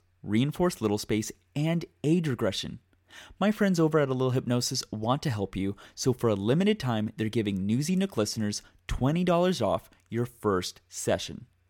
reinforce little space, and age regression. My friends over at A Little Hypnosis want to help you, so for a limited time, they're giving Newsy Nook listeners $20 off your first session.